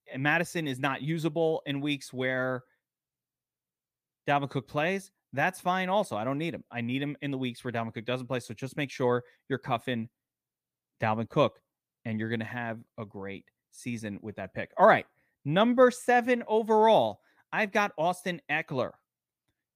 And Madison is not usable in weeks where Dalvin Cook plays. That's fine, also. I don't need him. I need him in the weeks where Dalvin Cook doesn't play. So just make sure you're cuffing Dalvin Cook and you're going to have a great season with that pick. All right. Number seven overall, I've got Austin Eckler.